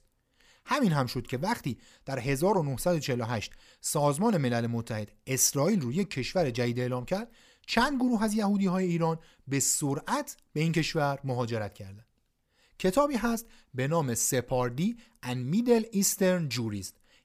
همین هم شد که وقتی در 1948 سازمان ملل متحد اسرائیل رو یک کشور جدید اعلام کرد چند گروه از یهودی های ایران به سرعت به این کشور مهاجرت کردند کتابی هست به نام سپاردی and Middle Eastern جوریست